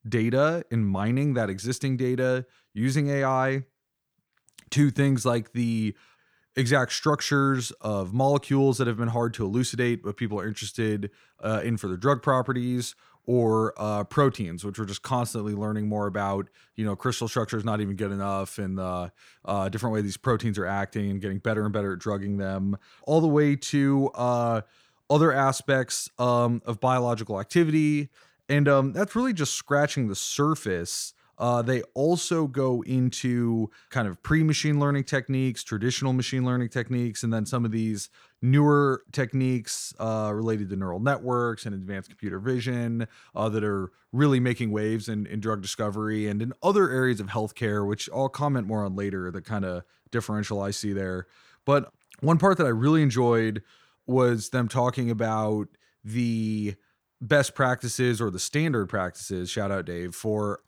data and mining that existing data using AI to things like the exact structures of molecules that have been hard to elucidate but people are interested uh, in for their drug properties or uh, proteins which we're just constantly learning more about you know crystal structure is not even good enough and uh, uh, different way these proteins are acting and getting better and better at drugging them all the way to uh, other aspects um, of biological activity and um, that's really just scratching the surface uh, they also go into kind of pre machine learning techniques, traditional machine learning techniques, and then some of these newer techniques uh, related to neural networks and advanced computer vision uh, that are really making waves in, in drug discovery and in other areas of healthcare, which I'll comment more on later, the kind of differential I see there. But one part that I really enjoyed was them talking about the. Best practices or the standard practices. Shout out Dave for